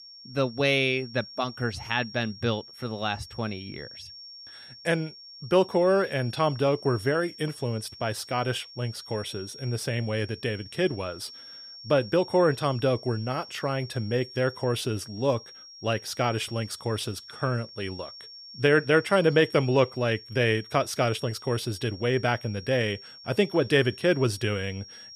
the way that bunkers had been built for the last twenty years. And Bill Corr and Tom Doak were very influenced by Scottish Lynx courses in the same way that David Kidd was. But Bill Corr and Tom Doak were not trying to make their courses look like scottish links courses currently look they're, they're trying to make them look like they scottish links courses did way back in the day i think what david kidd was doing